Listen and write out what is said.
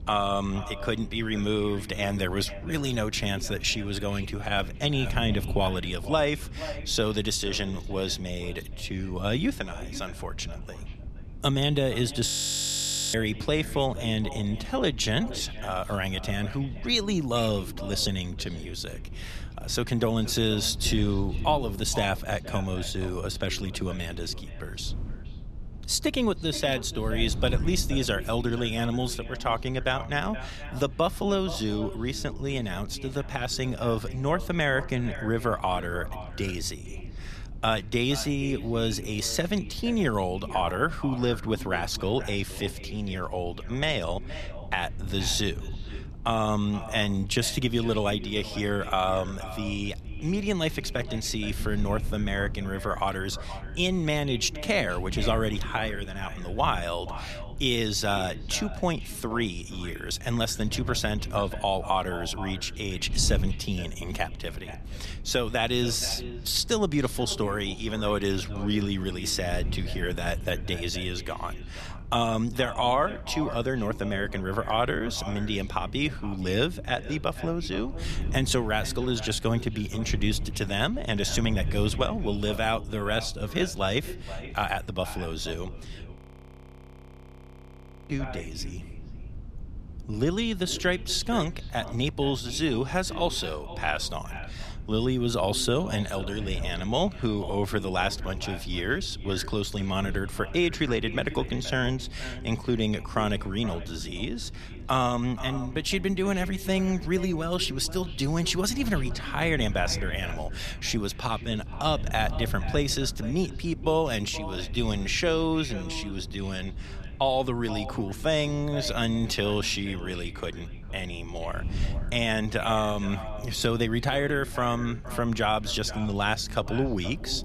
Um, it couldn't be removed, and there was really no chance that she was going to have any kind of quality of life. So the decision was made to uh, euthanize, unfortunately. Amanda is described very playful and intelligent uh, orangutan who really loved listening to music. Uh, so, condolences to all of the staff at Como Zoo, especially to Amanda's keepers. Sticking with the sad stories, but at least these are elderly animals that we're talking about now, the Buffalo Zoo recently announced the passing of North American river otter Daisy. Uh, Daisy was a 17 year old otter who lived with Rascal, a 15 year old male, at the zoo. Um, and just to give you a little idea here, um, the median life expectancy for North American river otters. In managed care, which is already higher than out in the wild, is uh, 2.3 years, and less than two percent of all otters reach age 17 in captivity. So that is still a beautiful story, even though it is really, really sad to hear that that Daisy is gone. Um, there are two other North American river otters, Mindy and Poppy, who live at the Buffalo Zoo, and so Rascal is just going to be introduced to them, and assuming that goes well, will live out the rest of his his life uh, at the buffalo zoo to daisy Lily, the striped skunk at Naples Zoo, has also passed on. Lily was also an elderly animal who, over the last bunch of years, was closely monitored for age-related medical concerns, including chronic renal disease. Um, and but she'd been doing everything really well. She was still doing. She wasn't even a retired ambassador animal. She was popping up at different places to meet people, and she was doing shows, and she was doing. All the really cool things until she really couldn't anymore, and um, so they retired her from from jobs just in the last couple of weeks,